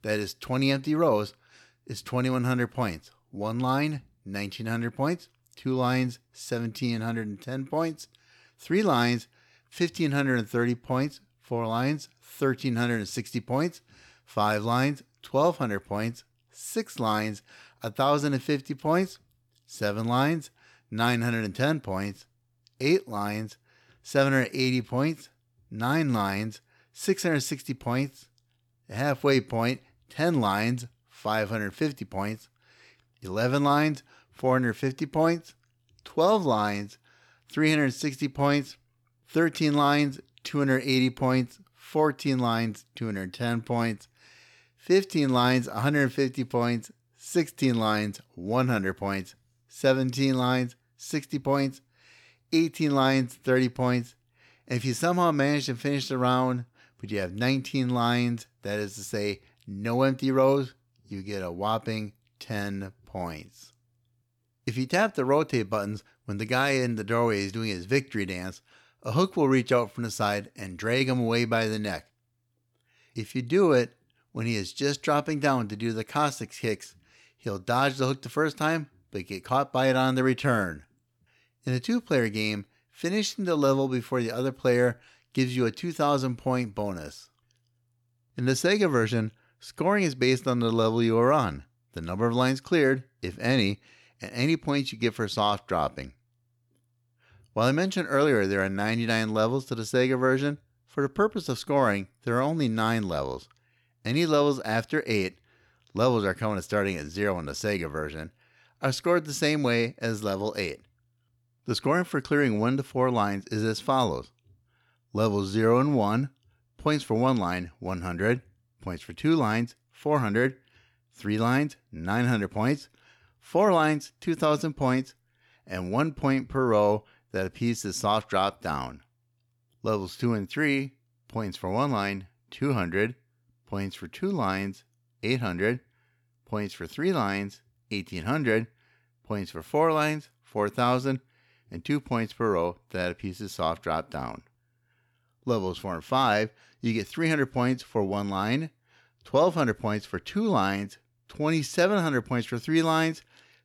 that is twenty empty rows, is twenty one hundred points, one line, nineteen hundred points, two lines, seventeen hundred and ten points, three lines, fifteen hundred and thirty points, four lines, thirteen hundred and sixty points, five lines, twelve hundred points, six lines, thousand and fifty points, seven lines, nine hundred and ten points, eight lines, seven hundred and eighty points, nine lines, 660 points. Halfway point 10 lines, 550 points. 11 lines, 450 points. 12 lines, 360 points. 13 lines, 280 points. 14 lines, 210 points. 15 lines, 150 points. 16 lines, 100 points. 17 lines, 60 points. 18 lines, 30 points. And if you somehow manage to finish the round, but you have 19 lines, that is to say, no empty rows, you get a whopping 10 points. If you tap the rotate buttons when the guy in the doorway is doing his victory dance, a hook will reach out from the side and drag him away by the neck. If you do it, when he is just dropping down to do the Cossacks kicks, he'll dodge the hook the first time but get caught by it on the return. In a two player game, finishing the level before the other player gives you a 2000 point bonus. In the Sega version, scoring is based on the level you are on, the number of lines cleared, if any, and any points you give for soft dropping. While I mentioned earlier there are 99 levels to the Sega version, for the purpose of scoring, there are only 9 levels. Any levels after 8, levels are coming starting at 0 in the Sega version, are scored the same way as level 8. The scoring for clearing 1 to 4 lines is as follows: Levels 0 and 1, points for one line 100, points for two lines 400, three lines 900 points, four lines 2000 points, and one point per row that a piece is soft drop down. Levels 2 and 3, points for one line 200, points for two lines 800, points for three lines 1800, points for four lines 4000, and two points per row that a piece is soft drop down. Levels four and five, you get 300 points for one line, 1,200 points for two lines, 2,700 points for three lines,